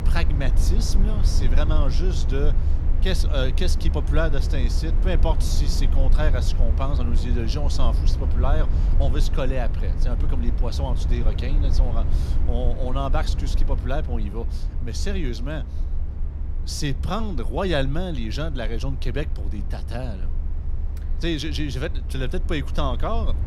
pragmatisme, là, c'est vraiment juste de qu'est-ce, euh, qu'est-ce qui est populaire de cet incite. Peu importe si c'est contraire à ce qu'on pense dans nos idéologies, on s'en fout, c'est populaire, on veut se coller après. C'est un peu comme les poissons en dessous des requins. Là, on, on, on embarque que ce qui est populaire et on y va. Mais sérieusement, c'est prendre royalement les gens de la région de Québec pour des tatas. Là. J- j- j'ai fait, tu ne l'as peut-être pas écouté encore.